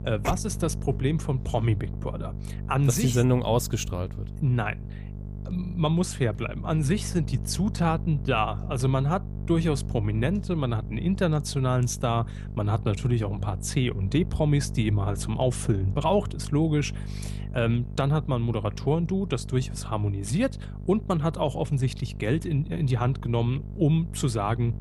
Was ist das Problem von Promi Big Brother? An Dass sich, die Sendung ausgestrahlt wird? Nein. Man muss fair bleiben. An sich sind die Zutaten da. Also man hat durchaus Prominente, man hat einen internationalen Star, man hat natürlich auch ein paar C- und D-Promis, die mal zum Auffüllen braucht, ist logisch. Ähm, dann hat man Moderatoren-Du, das durchaus harmonisiert und man hat auch offensichtlich Geld in, in die Hand genommen, um zu sagen,